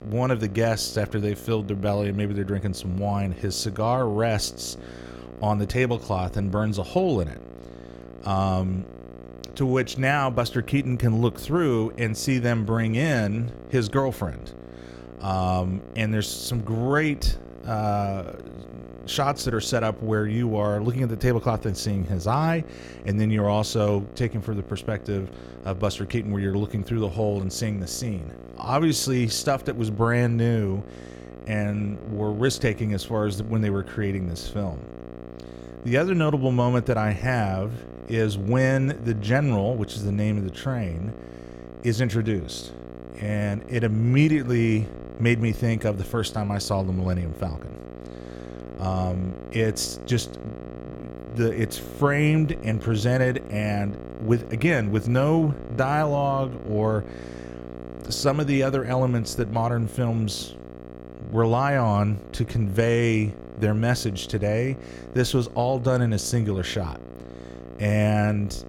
one of the guests after they've filled their belly and maybe they're drinking some wine his cigar rests on the tablecloth and burns a hole in it um to which now Buster Keaton can look through and see them bring in his girlfriend um, and there's some great uh, shots that are set up where you are looking at the tablecloth and seeing his eye, and then you're also taken for the perspective of buster keaton, where you're looking through the hole and seeing the scene. obviously, stuff that was brand new and were risk-taking as far as when they were creating this film. the other notable moment that i have is when the general, which is the name of the train, is introduced, and it immediately, made me think of the first time i saw the millennium falcon um, it's just the it's framed and presented and with again with no dialogue or some of the other elements that modern films rely on to convey their message today this was all done in a singular shot and